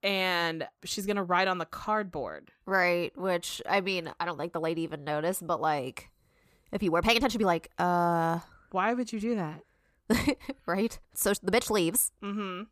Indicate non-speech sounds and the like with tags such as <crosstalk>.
and she's gonna write on the cardboard, right? Which I mean, I don't think the lady even noticed, but like, if you were paying attention, she'd be like, "Uh, why would you do that?" <laughs> right, so the bitch leaves, mm-hmm.